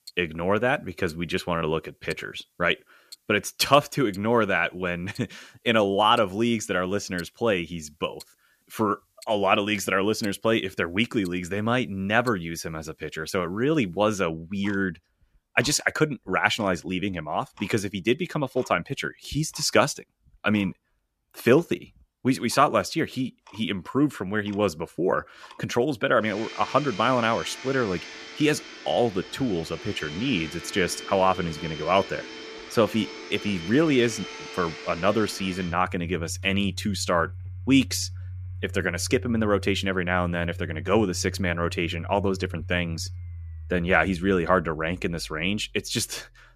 ignore that because we just wanted to look at pitchers right but it's tough to ignore that when in a lot of leagues that our listeners play he's both for a lot of leagues that our listeners play if they're weekly leagues they might never use him as a pitcher so it really was a weird i just i couldn't rationalize leaving him off because if he did become a full-time pitcher he's disgusting i mean filthy we, we saw it last year. He he improved from where he was before. Control is better. I mean, a hundred mile an hour splitter, like he has all the tools a pitcher needs. It's just how often he's gonna go out there. So if he if he really isn't for another season not gonna give us any two start weeks, if they're gonna skip him in the rotation every now and then, if they're gonna go with a six-man rotation, all those different things, then yeah, he's really hard to rank in this range. It's just